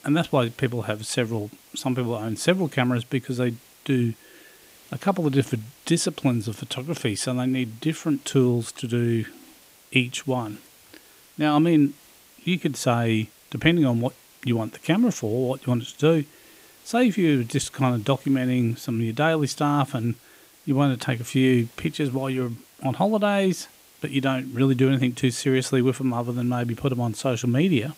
And that's why people have several, some people own several cameras because they do a couple of different disciplines of photography. So they need different tools to do each one. Now, I mean, you could say, depending on what you want the camera for, what you want it to do, say if you're just kind of documenting some of your daily stuff and you want to take a few pictures while you're on holidays. But you don't really do anything too seriously with them other than maybe put them on social media